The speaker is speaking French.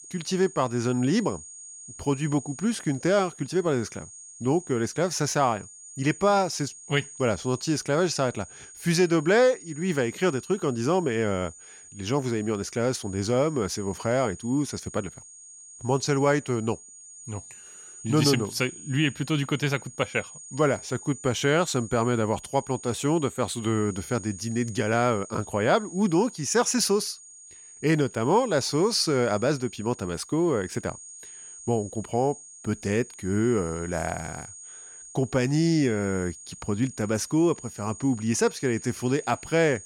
cultivée par des hommes libres, produit beaucoup plus qu'une terre cultivée par les esclaves. Donc euh, l'esclave, ça sert à rien. Il est pas... C'est... Oui. Voilà, son anti-esclavage s'arrête là. Fusée de blé, il, lui, il va écrire des trucs en disant, mais euh, les gens que vous avez mis en esclavage sont des hommes, c'est vos frères et tout, ça se fait pas de le faire. Mansell White, euh, non. Non, il non, il non. non. Ça, lui, est plutôt du côté ça coûte pas cher. Voilà, ça coûte pas cher, ça me permet d'avoir trois plantations, de faire, de, de faire des dîners de gala euh, incroyables, ou donc, il sert ses sauces. Et notamment, la sauce euh, à base de piment tamasco, euh, etc. Bon, on comprend peut-être que euh, la compagnie euh, qui produit le tabasco a préféré un peu oublier ça, parce qu'elle a été fondée après